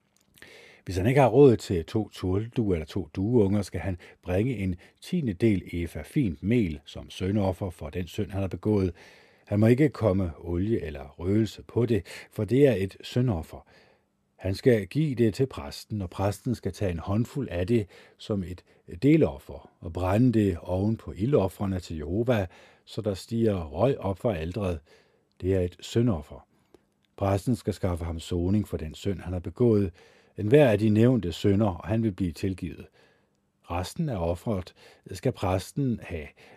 Hvis han ikke har råd til to tulledu eller to dueunger, skal han bringe en tiende del af fint mel som søndoffer for den søn, han har begået. Han må ikke komme olie eller røgelse på det, for det er et syndoffer. Han skal give det til præsten, og præsten skal tage en håndfuld af det som et deloffer og brænde det oven på ildoffrene til Jehova, så der stiger røg op for aldret. Det er et syndoffer. Præsten skal skaffe ham soning for den søn han har begået. En hver af de nævnte sønder, og han vil blive tilgivet. Resten af offeret skal præsten have,